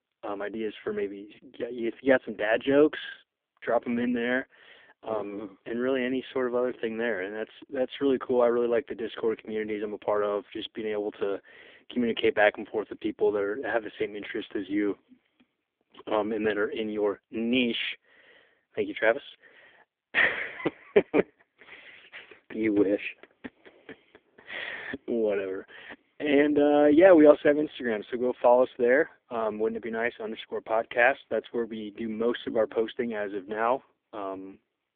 um, ideas for maybe if you got some dad jokes, drop them in there. Um, mm. and really any sort of other thing there. And that's that's really cool. I really like the Discord communities I'm a part of, just being able to communicate back and forth with people that are, have the same interest as you. Um, and that are in your niche. Thank you, Travis. you wish. Whatever. And uh yeah, we also have Instagram, so go follow us there. Um, wouldn't it be nice underscore podcast. That's where we do most of our posting as of now. Um